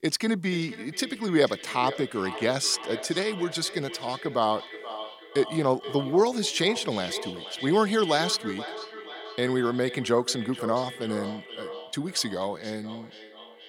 It's going to be typically we have a topic or a guest. Uh, today we're just going to talk about, you know, the world has changed in the last two weeks. We weren't here last week and we were making jokes and goofing off and then. Uh, two weeks ago and